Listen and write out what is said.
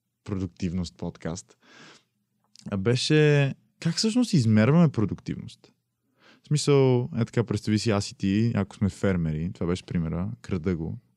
продуктивност подкаст, а беше как всъщност измерваме продуктивността. В смисъл, е така, представи си аз и ти, ако сме фермери, това беше примера, кръда го,